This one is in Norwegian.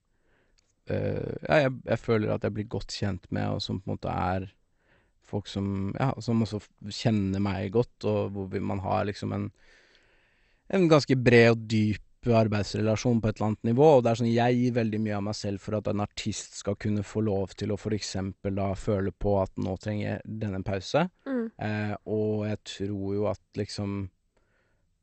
Ja, jeg, jeg føler at jeg blir godt kjent med, og som på en måte er folk som, ja, som også kjenner meg godt. Og hvor vi, man har liksom en, en ganske bred og dyp arbeidsrelasjon på et eller annet nivå, og det er sånn jeg gir veldig mye av meg selv for at en artist skal kunne få lov til å for eksempel da føle på at nå trenger jeg den en pause, mm. eh, og jeg tror jo at liksom